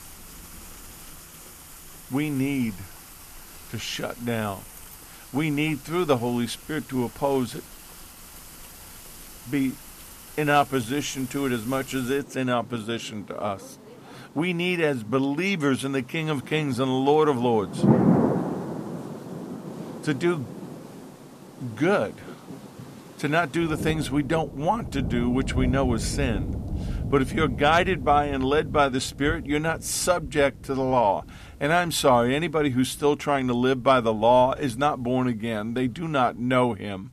we need to shut down we need through the holy spirit to oppose it be in opposition to it as much as it's in opposition to us we need as believers in the king of kings and the lord of lords to do good to not do the things we don't want to do which we know is sin but if you're guided by and led by the spirit you're not subject to the law and i'm sorry anybody who's still trying to live by the law is not born again they do not know him